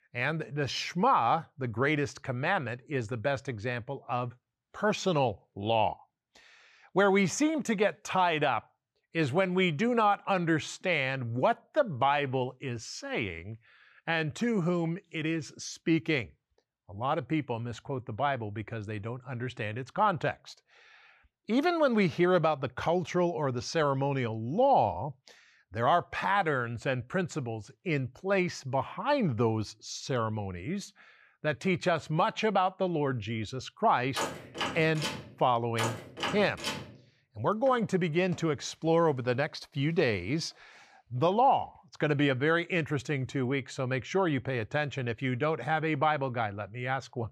and the shema the greatest commandment is the best example of personal law where we seem to get tied up is when we do not understand what the Bible is saying and to whom it is speaking. A lot of people misquote the Bible because they don't understand its context. Even when we hear about the cultural or the ceremonial law, there are patterns and principles in place behind those ceremonies that teach us much about the Lord Jesus Christ and following Him. And we're going to begin to explore over the next few days the law. It's going to be a very interesting two weeks, so make sure you pay attention. If you don't have a Bible guide, let me ask